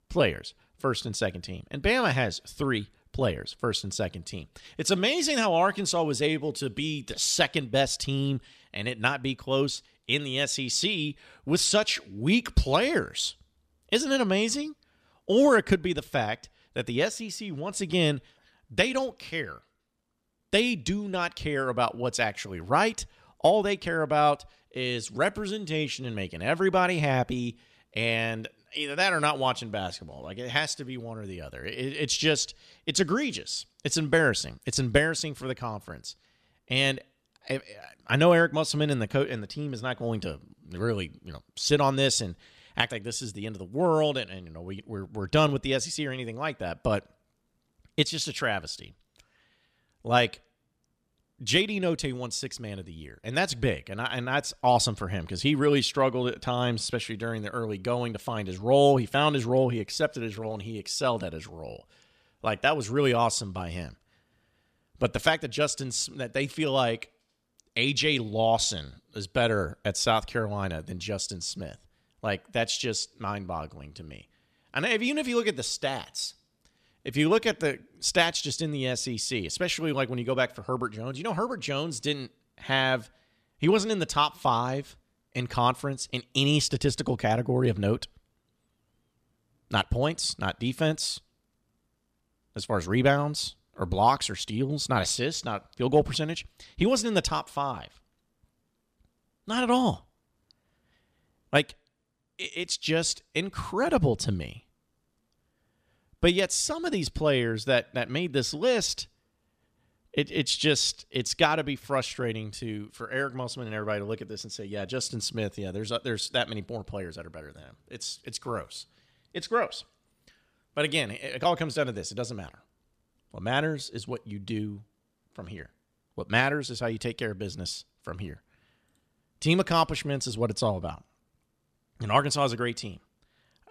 players first and second team, and Bama has three. Players, first and second team. It's amazing how Arkansas was able to be the second best team and it not be close in the SEC with such weak players. Isn't it amazing? Or it could be the fact that the SEC, once again, they don't care. They do not care about what's actually right. All they care about is representation and making everybody happy and Either that or not watching basketball. Like it has to be one or the other. It, it's just, it's egregious. It's embarrassing. It's embarrassing for the conference, and I, I know Eric Musselman in the coat and the team is not going to really, you know, sit on this and act like this is the end of the world and, and you know we we're, we're done with the SEC or anything like that. But it's just a travesty, like. JD Note won sixth man of the year, and that's big. And, I, and that's awesome for him because he really struggled at times, especially during the early going, to find his role. He found his role, he accepted his role, and he excelled at his role. Like, that was really awesome by him. But the fact that Justin, that they feel like AJ Lawson is better at South Carolina than Justin Smith, like, that's just mind boggling to me. And if, even if you look at the stats, if you look at the stats just in the SEC, especially like when you go back for Herbert Jones, you know, Herbert Jones didn't have, he wasn't in the top five in conference in any statistical category of note. Not points, not defense, as far as rebounds or blocks or steals, not assists, not field goal percentage. He wasn't in the top five. Not at all. Like, it's just incredible to me. But yet some of these players that, that made this list, it, it's just, it's got to be frustrating to, for Eric Musselman and everybody to look at this and say, yeah, Justin Smith, yeah, there's, a, there's that many more players that are better than him. It's, it's gross. It's gross. But again, it, it all comes down to this. It doesn't matter. What matters is what you do from here. What matters is how you take care of business from here. Team accomplishments is what it's all about. And Arkansas is a great team.